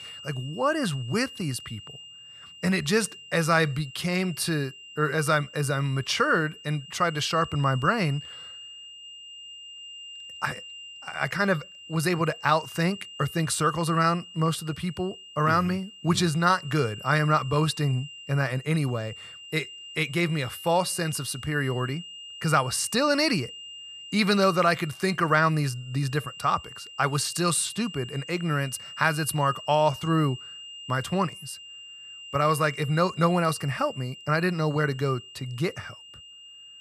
Like what is with these people? And it just, as I became to, or as I'm, as I'm matured and tried to sharpen my brain, I, I kind of, was able to outthink or think circles around most of the people around mm-hmm. me, which mm-hmm. is not good. I am not boasting in that in any way. It it gave me a false sense of superiority because I was still an idiot, even though that I could think around these these different topics. I was still stupid and ignorance has its mark all through my twenties. But I was like, if no no one else can help me and I didn't know where to go to get help.